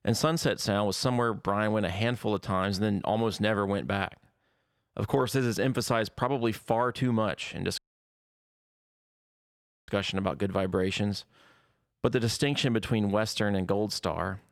And Sunset Sound was somewhere Brian went a handful of times and then almost never went back. Of course, this is emphasized probably far too much in discussion about good vibrations. But the distinction between Western and Gold Star,